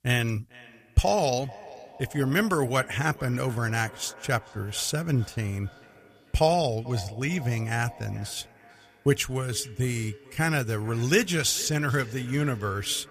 And Paul, if you remember what happened over in Acts chapter 17, Paul was leaving Athens. Which was the kind of the religious center of the universe,